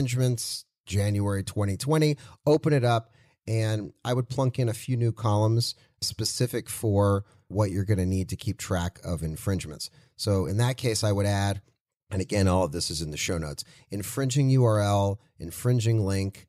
january 2020 open it up and i would plunk in a few new columns specific for what you're going to need to keep track of infringements so in that case i would add and again all of this is in the show notes infringing url infringing link